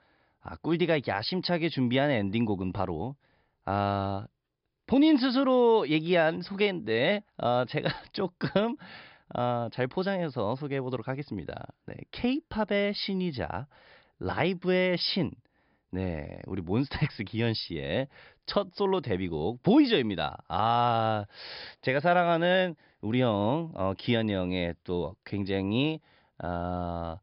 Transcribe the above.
아 꿀디가 야심차게 준비한 엔딩곡은 바로 아. 본인 스스로 얘기한 소개인데 어, 제가 조금 어, 잘 포장해서 소개해보도록 하겠습니다 네, k 케이팝의 신이자 라이브의 신네 우리 몬스타엑스 기현씨의 첫 솔로 데뷔곡 보이저입니다 아~ 제가 사랑하는 우리 형 어, 기현이 형의 또 굉장히